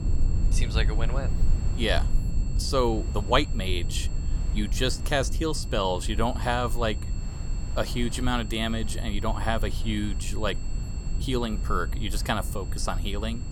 Seems like a win win. Yeah. So the white mage, you just cast heal spells. You don't have like. A huge amount of damage, and you don't have a huge like healing perk. You just kind of focus on healing, mm.